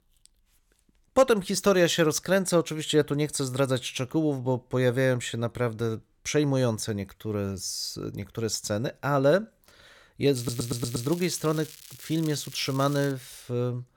Potem historia się rozkręca. Oczywiście ja tu nie chcę zdradzać szczegółów, bo pojawiają się naprawdę przejmujące niektóre, z, niektóre sceny, ale z drugiej strony film jest utrzymany w